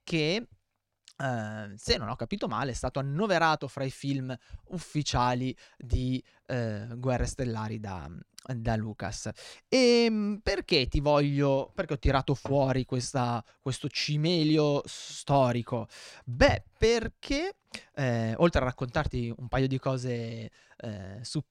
che eh, se non ho capito male, è stato annoverato fra i film ufficiali di Guerre Stellari da, da Lucas e perché ti voglio, perché ho tirato fuori questa, questo cimelio storico? Beh perché eh, oltre a raccontarti un paio di cose eh,